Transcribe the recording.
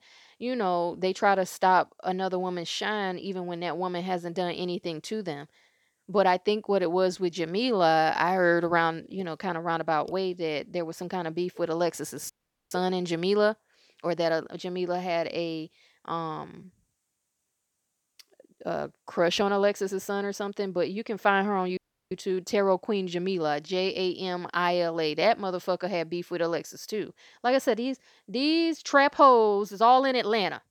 you know they try to stop another woman's shine even when that woman hasn't done anything to them but i think what it was with jamila i heard around you know kind of roundabout way that there was some kind of beef with alexis's son and jamila or that uh, jamila had a um uh, crush on alexis's son or something but you can find her on youtube tarot queen jamila j-a-m-i-l-a that motherfucker had beef with alexis too like i said these these trap holes is all in atlanta